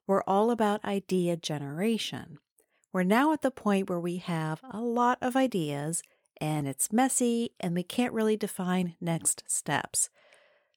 were all about idea generation. We're now at the point where we have a lot of ideas and it's messy and we can't really define next steps.